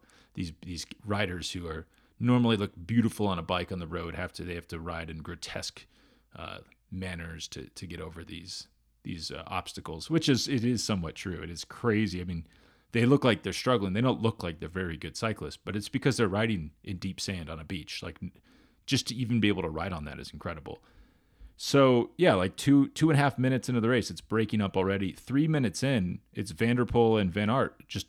these, these riders who are Normally look beautiful on a bike on the road. Have to they have to ride in grotesque uh, manners to to get over these these uh, obstacles, which is it is somewhat true. It is crazy. I mean, they look like they're struggling. They don't look like they're very good cyclists, but it's because they're riding in deep sand on a beach. Like just to even be able to ride on that is incredible. So yeah, like two two and a half minutes into the race, it's breaking up already. Three minutes in, it's Vanderpool and Van Art.